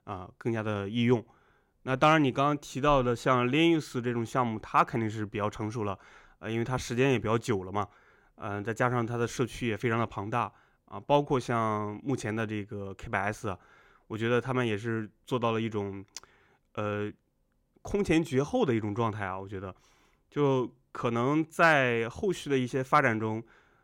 呃，更加的易用。那当然，你刚刚提到的像 Linux 这种项目，它肯定是比较成熟了，呃，因为它时间也比较久了嘛，嗯、呃，再加上它的社区也非常的庞大，啊，包括像目前的这个 KBS，我觉得他们也是做到了一种，呃，空前绝后的一种状态啊，我觉得，就可能在后续的一些发展中